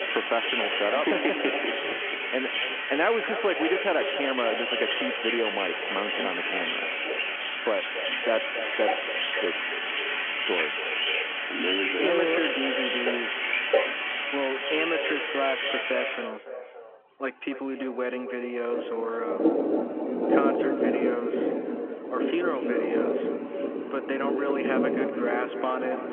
professional setup and and that was just like we just had a camera just like a cheap video mic mounted on the camera but that's that's the story amazing amateur dvds well amateur slash professional like people who do wedding videos or um, concert videos or funeral videos but they don't really have a good grasp on it